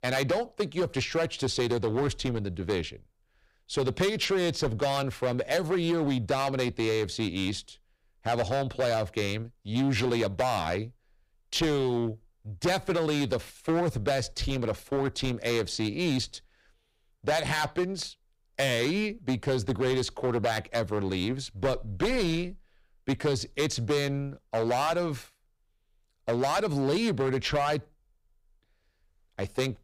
And I don't think you have to stretch to say they're the worst team in the division. So the Patriots have gone from every year we dominate the AFC East, have a home playoff game, usually a bye, to definitely the fourth best team at a four-team AFC East that happens a because the greatest quarterback ever leaves but b because it's been a lot of, a lot of labor to try i think